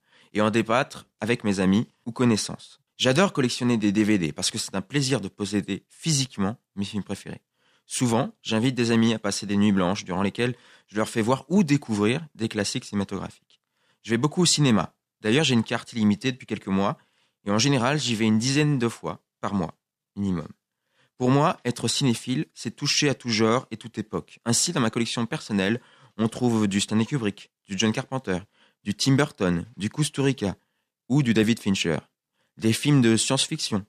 et en débattre avec mes amis ou connaissances. J'adore collectionner des DVD parce que c'est un plaisir de posséder physiquement mes films préférés. Souvent, j'invite des amis à passer des nuits blanches durant lesquelles je leur fais voir ou découvrir des classiques cinématographiques. Je vais beaucoup au cinéma. D'ailleurs, j'ai une carte illimitée depuis quelques mois et en général, j'y vais une dizaine de fois par mois minimum. Pour moi, être cinéphile, c'est toucher à tout genre et toute époque. Ainsi, dans ma collection personnelle, on trouve du Stanley Kubrick, du John Carpenter, du Tim Burton, du Kusturica ou du David Fincher. Des films de science-fiction,